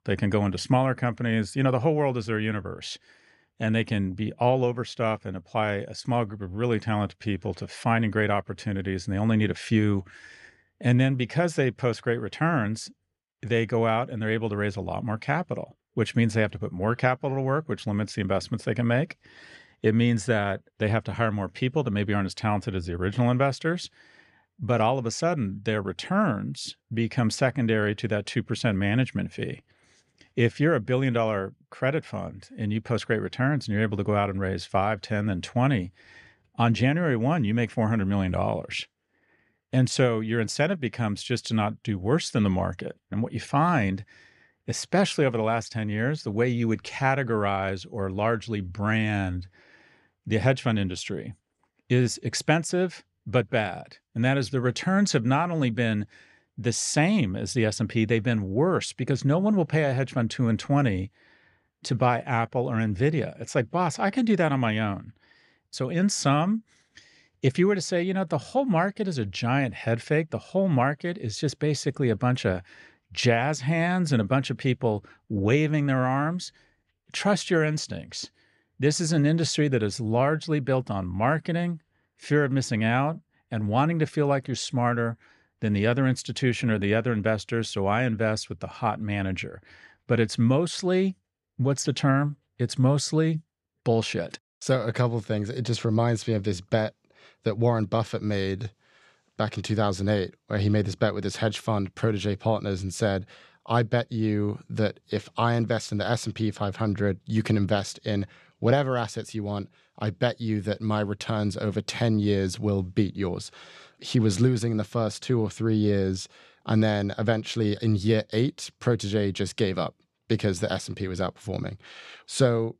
They can go into smaller companies. You know, the whole world is their universe. And they can be all over stuff and apply a small group of really talented people to finding great opportunities and they only need a few. And then because they post great returns, they go out and they're able to raise a lot more capital, which means they have to put more capital to work, which limits the investments they can make. It means that they have to hire more people that maybe aren't as talented as the original investors. But all of a sudden, their returns become secondary to that 2% management fee. If you're a billion dollar credit fund and you post great returns and you're able to go out and raise five, 10, then 20, on January 1, you make $400 million. And so your incentive becomes just to not do worse than the market. And what you find, especially over the last 10 years, the way you would categorize or largely brand the hedge fund industry is expensive but bad and that is the returns have not only been the same as the S&P they've been worse because no one will pay a hedge fund 2 and 20 to buy apple or nvidia it's like boss i can do that on my own so in sum if you were to say you know the whole market is a giant head fake the whole market is just basically a bunch of jazz hands and a bunch of people waving their arms trust your instincts this is an industry that is largely built on marketing fear of missing out, and wanting to feel like you're smarter than the other institution or the other investors, so I invest with the hot manager. But it's mostly, what's the term? It's mostly bullshit. So a couple of things. It just reminds me of this bet that Warren Buffett made back in 2008, where he made this bet with his hedge fund, Protege Partners, and said, I bet you that if I invest in the S&P 500, you can invest in Whatever assets you want, I bet you that my returns over ten years will beat yours. He was losing in the first two or three years, and then eventually, in year eight, Protege just gave up because the S and P was outperforming. So,